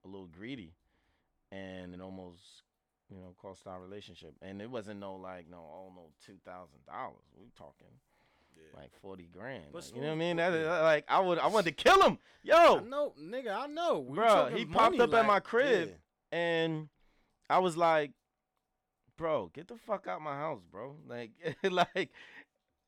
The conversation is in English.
a little greedy. And it almost, you know, cost our relationship. And it wasn't no like no, oh no, two thousand dollars. We talking, yeah. like forty grand. But like, you what know we, what I mean? We, that yeah. is, like I would, I wanted to kill him. Yo, no, nigga, I know. We bro, he popped money up like, at my crib, yeah. and I was like, "Bro, get the fuck out of my house, bro!" Like, like,